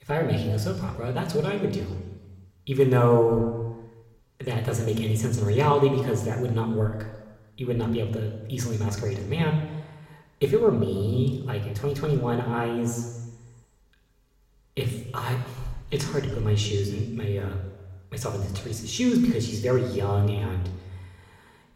if I were making a soap opera, that's what I would do, even though that doesn't make any sense in reality because that would not work. You would not be able to easily masquerade as a man. If it were me, like in twenty twenty one, eyes. If I, it's hard to put my shoes and my uh myself into Teresa's shoes because she's very young and